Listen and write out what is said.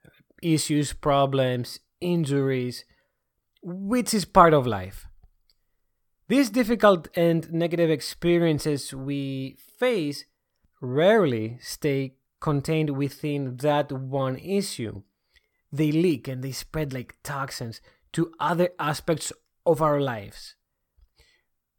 Issues, problems, injuries, which is part of life. These difficult and negative experiences we face rarely stay contained within that one issue. They leak and they spread like toxins to other aspects of our lives.